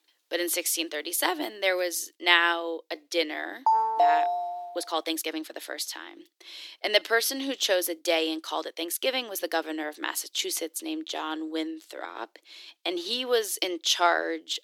But in 1637, there was now a dinner that was called Thanksgiving for the first time. And the person who chose a day and called it Thanksgiving was the governor of Massachusetts named John Winthrop. And he was in charge